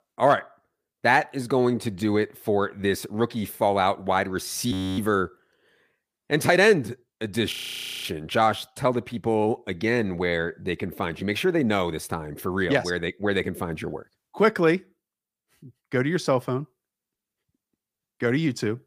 All right, that is going to do it for this rookie fallout wide receiver and tight end addition Josh tell the people again where they can find you make sure they know this time for real yes. where they where they can find your work quickly go to your cell phone go to